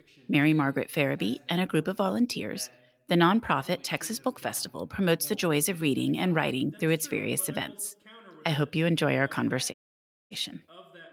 Mary Margaret Farabee, and a group of volunteers, the nonprofit Texas Book Festival promotes the joys of reading and writing through its various events. I hope you enjoy our conversation.